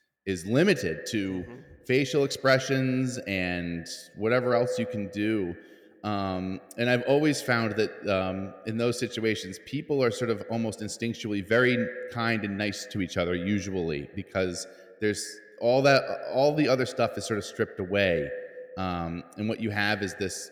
is limited to mm-hmm. facial expressions and whatever else you can do. Um, and I've always found that um, in those situations, people are sort of almost instinctually very kind and nice to each other. Usually, because there's all that, all the other stuff is sort of stripped away, um, and what you have is this